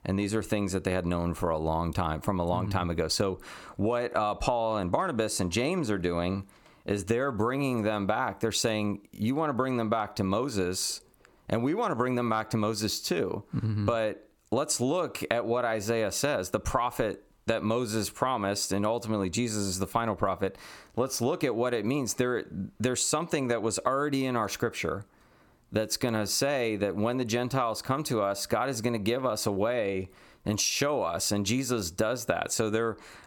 and these are things that they had known for a long time, from a long mm-hmm. time ago. So, what uh, Paul and Barnabas and James are doing is they're bringing them back. They're saying, You want to bring them back to Moses, and we want to bring them back to Moses too. Mm-hmm. But let's look at what Isaiah says the prophet that Moses promised, and ultimately Jesus is the final prophet. Let's look at what it means. There, there's something that was already in our scripture that's going to say that when the Gentiles come to us, God is going to give us a way and show us, and Jesus does that. So they're